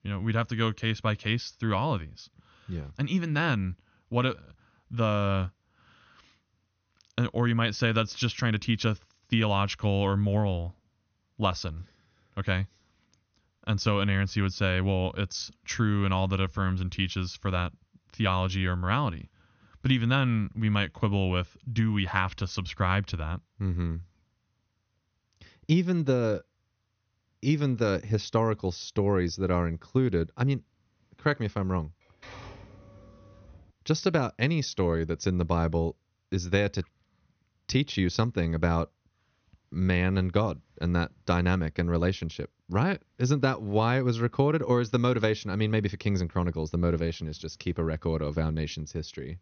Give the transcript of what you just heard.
You know, we'd have to go case by case through all of these. Yeah. And even then, what it, the or you might say that's just trying to teach a theological or moral lesson, okay? And so inerrancy would say, well, it's true in all that affirms and teaches for that theology or morality. But even then, we might quibble with, do we have to subscribe to that? Mm-hmm. Even the even the historical stories that are included. I mean, correct me if I'm wrong. Just about any story that's in the Bible is there to teach you something about man and god and that dynamic and relationship right isn't that why it was recorded or is the motivation i mean maybe for kings and chronicles the motivation is just keep a record of our nation's history